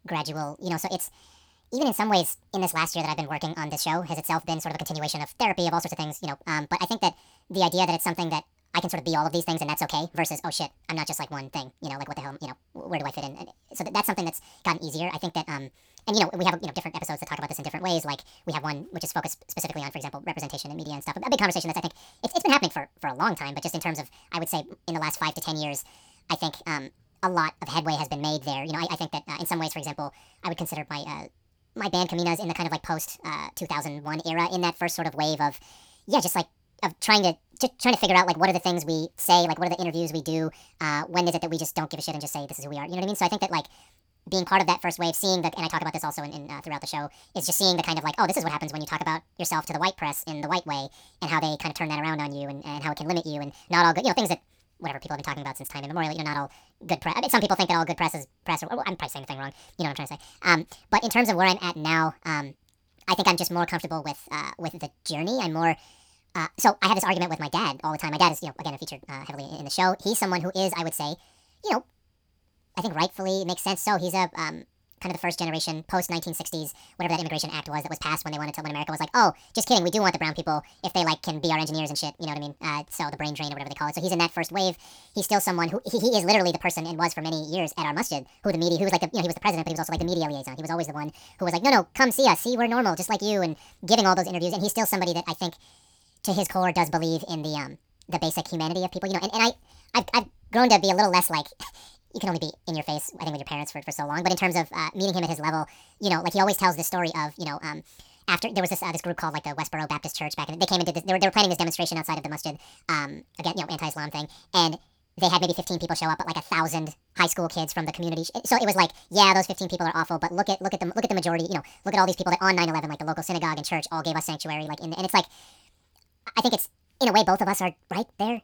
gradual you know so it's even in some ways in this last year that I've been working on this show has itself been sort of a continuation of therapy of all sorts of things you know um but I think that the idea that it's something that I can sort of be all of these things and that's okay versus oh shit I'm not just like one thing you know like what the hell you know where do I fit in so that's something that's gotten easier i think that um and you know we have you know different episodes that talk about this in different ways like we have one which is focused specifically on for example representation and media and stuff a big conversation that's i think it's it's been happening for for a long time but just in terms of i would say in the last five to ten years i think um a lot of headway has been made there you know i i think that uh in some ways for example i would consider my uh my band kaminas in the kind of like post uh 2001 era in that first sort of wave of yeah just like of trying to to trying to figure out like what are the things we say like what are the interviews we do uh when is it that we just don't give a shit and just say this is who we are you know what i mean so i think that like being part of that first wave seeing the and i talk about this also in in uh, throughout the show is just seeing the kind of like oh this is what happens when you talk about yourself to the white press in the white way, and how they kind of turn that around on you and and how it can limit you and not all good you know things that whatever people have been talking about since time immemorial you know not all good press I mean, some people think that all good press is press or, or I'm probably saying the thing wrong you know what I'm trying to say um, but in terms of where I'm at now. Um, I think I'm just more comfortable with uh, with the journey. I'm more uh, so. I have this argument with my dad all the time. My dad is, you know, again, featured uh, heavily in, in the show. He's someone who is, I would say, you know, I think rightfully it makes sense. So he's a um, kind of the first generation post 1960s. Whatever that immigration act was that was passed when they wanted to when America was like, Oh, just kidding, we do want the brown people if they like can be our engineers and shit, you know what I mean? Uh so the brain drain or whatever they call it. So he's in that first wave. He's still someone who he he is literally the person and was for many years at our masjid who the media who was like the you know, he was the president, but he was also like the media liaison. He was always the one who was like, No, no, come see us, see we're normal, just like you and giving all those interviews and he's still somebody that i think to his core does believe in the um the basic humanity of people you know and and i i've i've grown to be a little less like you can only be in your face i think with your parents for for so long but in terms of uh meeting him at his level you know like he always tells this story of you know um after there was this uh, this group called like the Westboro Baptist Church back and the, they came and did this they were they were planning this demonstration outside of the Masjid um again you know anti-islam thing and they had maybe 15 people show up but like a thousand high school kids from the community so it was like yeah those 15 people are awful but look at look at the, look at the majority you know look at all these people that on 9 11 like the local synagogue and church all gave us sanctuary like in the, and it's like i think it's in a way both of us are right there